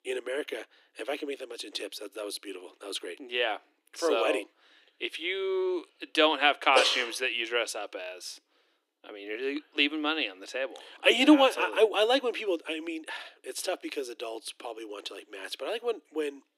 in America, if I can make that much in tips, that, that was beautiful. That was great. Yeah. For so, a wedding, if you don't have costumes that you dress up as, I mean, you're leaving money on the table. I, you yeah, know what? I, I like when people. I mean, it's tough because adults probably want to like match, but I like when, when